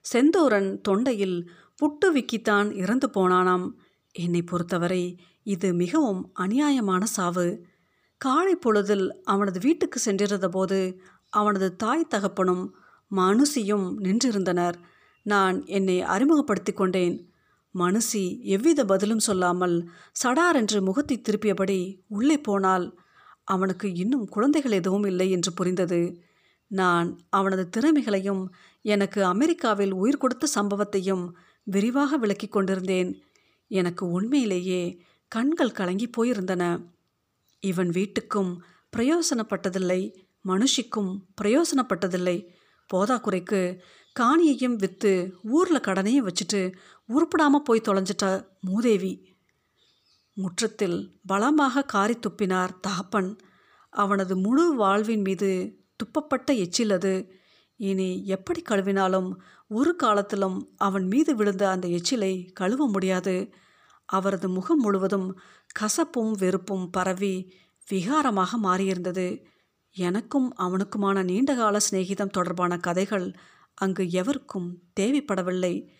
செந்தூரன் தொண்டையில் புட்டு விக்கித்தான் இறந்து போனானாம் என்னை பொறுத்தவரை இது மிகவும் அநியாயமான சாவு காலை பொழுதில் அவனது வீட்டுக்கு சென்றிருந்த போது அவனது தாய் தகப்பனும் மனுசியும் நின்றிருந்தனர் நான் என்னை அறிமுகப்படுத்திக் கொண்டேன் மனுசி எவ்வித பதிலும் சொல்லாமல் சடார் என்று முகத்தை திருப்பியபடி உள்ளே போனால் அவனுக்கு இன்னும் குழந்தைகள் எதுவும் இல்லை என்று புரிந்தது நான் அவனது திறமைகளையும் எனக்கு அமெரிக்காவில் உயிர் கொடுத்த சம்பவத்தையும் விரிவாக விளக்கிக் கொண்டிருந்தேன் எனக்கு உண்மையிலேயே கண்கள் கலங்கி போயிருந்தன இவன் வீட்டுக்கும் பிரயோசனப்பட்டதில்லை மனுஷிக்கும் பிரயோசனப்பட்டதில்லை போதாக்குறைக்கு காணியையும் விற்று ஊரில் கடனையும் வச்சுட்டு உருப்பிடாமல் போய் தொலைஞ்சிட்ட மூதேவி முற்றத்தில் பலமாக காரி துப்பினார் தகப்பன் அவனது முழு வாழ்வின் மீது துப்பப்பட்ட எச்சில் அது இனி எப்படி கழுவினாலும் ஒரு காலத்திலும் அவன் மீது விழுந்த அந்த எச்சிலை கழுவ முடியாது அவரது முகம் முழுவதும் கசப்பும் வெறுப்பும் பரவி விகாரமாக மாறியிருந்தது எனக்கும் அவனுக்குமான நீண்டகால சிநேகிதம் தொடர்பான கதைகள் அங்கு எவருக்கும் தேவைப்படவில்லை